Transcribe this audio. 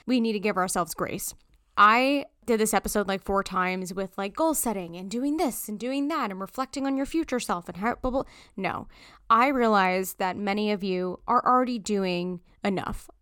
We need to give ourselves grace. I did this episode like four times with like goal setting and doing this and doing that and reflecting on your future self and how, blah, blah. blah. No, I realize that many of you are already doing enough.